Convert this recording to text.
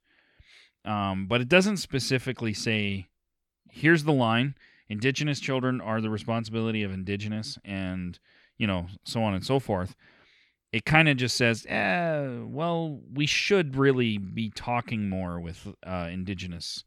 um, but it doesn't specifically say here's the line indigenous children are the responsibility of indigenous and you know so on and so forth it kind of just says, eh, well, we should really be talking more with uh, indigenous